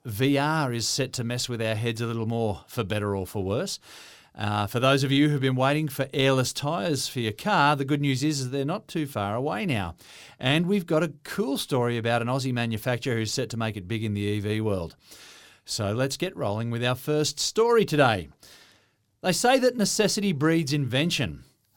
VR is set to mess with our heads a little more, for better or for worse. Uh, for those of you who've been waiting for airless tyres for your car, the good news is they're not too far away now. And we've got a cool story about an Aussie manufacturer who's set to make it big in the EV world. So let's get rolling with our first story today. They say that necessity breeds invention.